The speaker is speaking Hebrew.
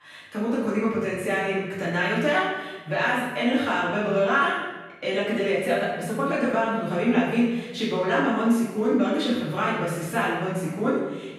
כמות הקונים הפוטנציאליים קטנה יותר, ואז אין לך הרבה ברירה. אלא כדי לייצר, בסופו של דבר אנחנו חייבים להבין שבעולם ההון סיכון, ברגע שחברה התבססה על הון סיכון,